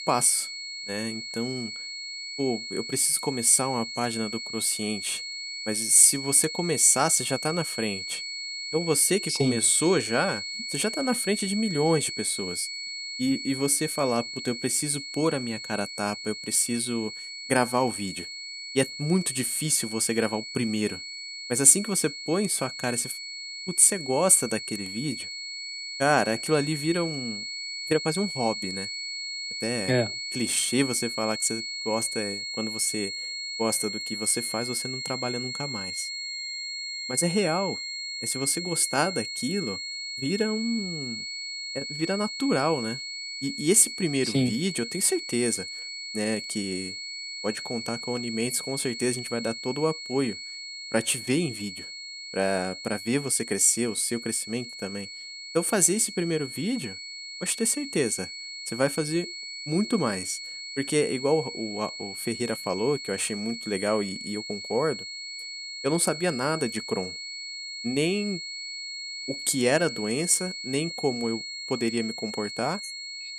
passo. né? Então, pô, eu preciso começar uma página do Crociente mas se você começar, você já tá na frente. Então você que Sim. começou já, você já tá na frente de milhões de pessoas. E, e você falar, putz, eu preciso pôr a minha cara a tapa, eu preciso gravar o vídeo. E é muito difícil você gravar o primeiro. Mas assim que você põe em sua cara. Você, putz, você gosta daquele vídeo? Cara, aquilo ali vira um. Vira quase um hobby, né? Até é é. clichê você falar que você gosta quando você gosta do que você faz, você não trabalha nunca mais. Mas é real. Né? se você gostar daquilo, vira um é, vira natural, né? E, e esse primeiro Sim. vídeo, eu tenho certeza, né? Que pode contar com a com certeza, a gente vai dar todo o apoio para te ver em vídeo, para ver você crescer o seu crescimento também. Então, fazer esse primeiro vídeo, pode ter certeza, você vai fazer muito mais. Porque, igual o Ferreira falou, que eu achei muito legal e, e eu concordo, eu não sabia nada de Crohn. Nem o que era a doença, nem como eu poderia me comportar